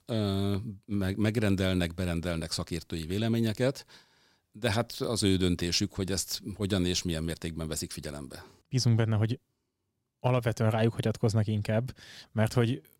megrendelnek, berendelnek szakértői véleményeket, de hát az ő döntésük, hogy ezt hogyan és milyen mértékben veszik figyelembe. Bízunk benne, hogy alapvetően rájuk hagyatkoznak inkább, mert hogy